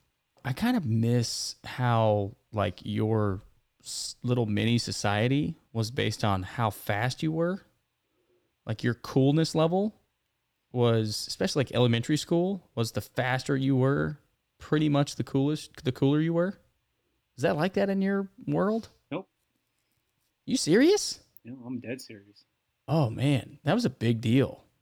I kind of miss how like your little mini society was based on how fast you were. like your coolness level was, especially like elementary school was the faster you were, pretty much the coolest, the cooler you were. Is that like that in your world?: Nope. You serious?: No, yeah, I'm dead serious. Oh man, that was a big deal